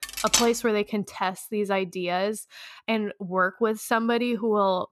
a place where they can test these ideas and work with somebody who will